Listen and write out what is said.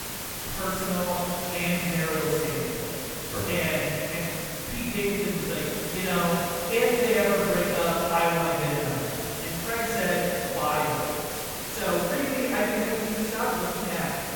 personal, and marital standpoint. Perfect. And and Pete Davidson was like, you know. If they ever break up, I want to get in on that. And Craig said, "Why wait?" So really, I think that we need to stop looking at